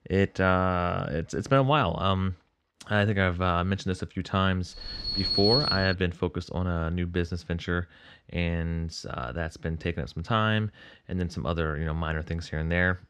It uh, it's it's been a while. Um, I think I've uh, mentioned this a few times before. I have been focused on a new business venture, and uh, that's been taking up some time. And then some other you know minor things here and there.